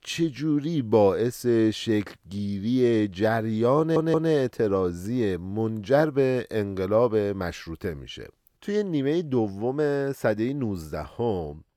چجوری باعث شکلگیری جریان اعتراضی منجر به انقلاب مشروطه میشه توی نیمه دوم صده 19 هم